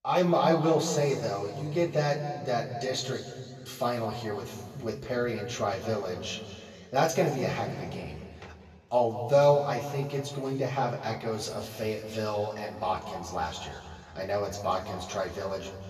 I'm. I will say though, you get that that district final here with with Perry and Tri Village. That's going to be a heck of a game. Although I think it's going to have echoes of Fayetteville and Botkins last year. I know it's Botkins Tri Village,